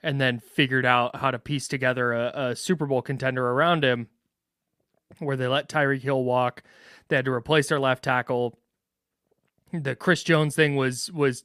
and then figured out how to piece together a, a Super Bowl contender around him. Where they let Tyreek Hill walk, they had to replace their left tackle. The Chris Jones thing was was